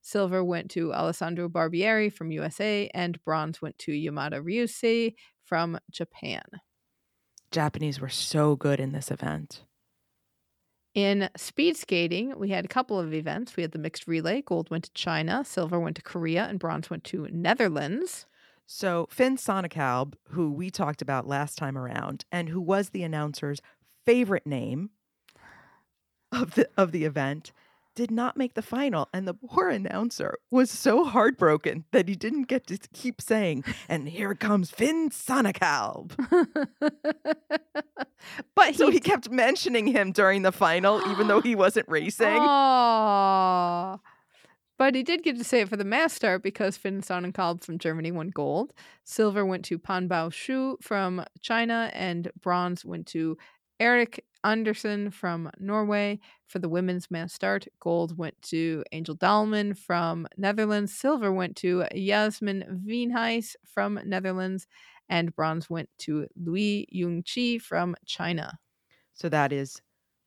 silver went to Alessandro Barbieri from USA, and bronze went to Yamada Ryuse from Japan. Japanese were so good in this event in speed skating we had a couple of events we had the mixed relay gold went to china silver went to korea and bronze went to netherlands so finn sonnichalb who we talked about last time around and who was the announcer's favorite name of the, of the event did not make the final, and the poor announcer was so heartbroken that he didn't get to keep saying, and here comes Finn Sonicalb. but so he, he kept t- mentioning him during the final, even though he wasn't racing. Aww. But he did get to say it for the mass start because Finn Sonekalb from Germany won gold. Silver went to Pan Bao Shu from China, and bronze went to Erik Andersen from Norway for the women's mass start. Gold went to Angel Dalman from Netherlands. Silver went to Yasmin Veenhuis from Netherlands, and bronze went to Louis Yung Chi from China. So that is